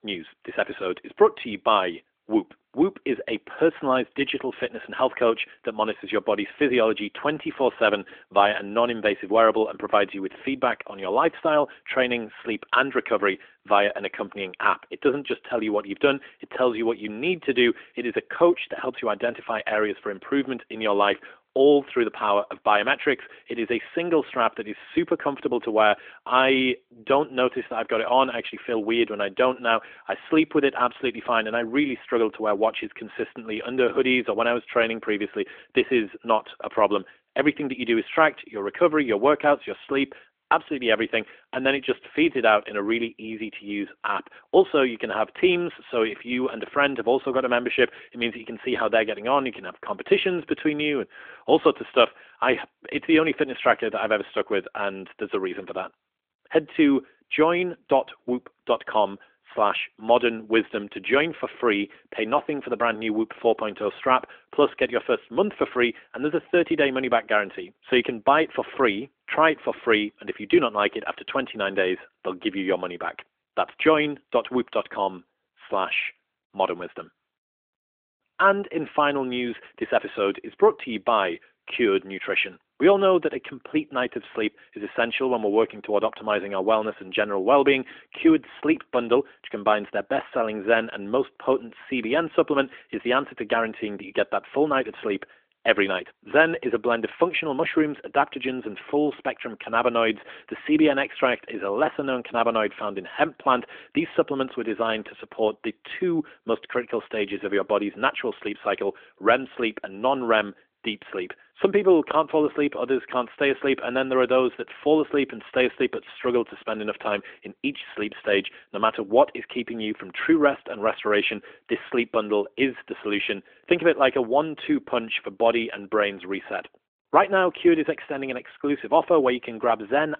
news, this episode is brought to you by Whoop. Whoop is a personalized digital fitness and health coach that monitors your body's physiology 24 7 via a non invasive wearable and provides you with feedback on your lifestyle, training, sleep, and recovery via an accompanying app. It doesn't just tell you what you've done, it tells you what you need to do. It is a coach that helps you identify areas for improvement in your life. All through the power of biometrics. It is a single strap that is super comfortable to wear. I don't notice that I've got it on. I actually feel weird when I don't now. I sleep with it absolutely fine. And I really struggle to wear watches consistently under hoodies or when I was training previously. This is not a problem. Everything that you do is tracked your recovery, your workouts, your sleep absolutely everything and then it just feeds it out in a really easy to use app. Also you can have teams so if you and a friend have also got a membership it means that you can see how they're getting on, you can have competitions between you and all sorts of stuff. I it's the only fitness tracker that I've ever stuck with and there's a reason for that. Head to joinwoopcom slash modernwisdom to join for free. Pay nothing for the brand new Whoop 4.0 strap. Plus get your first month for free, and there's a 30-day money back guarantee. So you can buy it for free, try it for free, and if you do not like it, after 29 days, they'll give you your money back. That's joinwoopcom slash modern wisdom. And in final news, this episode is brought to you by Cured Nutrition we all know that a complete night of sleep is essential when we're working toward optimizing our wellness and general well-being cured sleep bundle which combines their best-selling zen and most potent cbn supplement is the answer to guaranteeing that you get that full night of sleep every night zen is a blend of functional mushrooms adaptogens and full-spectrum cannabinoids the cbn extract is a lesser-known cannabinoid found in hemp plant these supplements were designed to support the two most critical stages of your body's natural sleep cycle rem sleep and non-rem sleep Deep sleep. Some people can't fall asleep, others can't stay asleep, and then there are those that fall asleep and stay asleep but struggle to spend enough time in each sleep stage. No matter what is keeping you from true rest and restoration, this sleep bundle is the solution. Think of it like a one two punch for body and brain's reset. Right now, Cured is extending an exclusive offer where you can grab Zen